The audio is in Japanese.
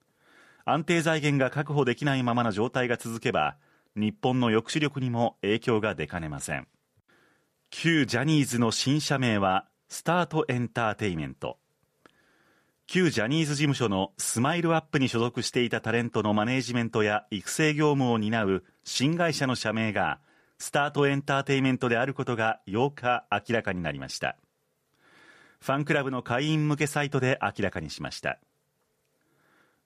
安定財源が確保できないままの状態が続けば日本の抑止力にも影響が出かねません旧ジャニーズの新社名は・スタート・エンターテインメント旧ジャニーズ事務所のスマイルアップに所属していたタレントのマネージメントや育成業務を担う新会社の社名がスタート・エンターテインメントであることが8日明らかになりましたファンクラブの会員向けサイトで明らかにしました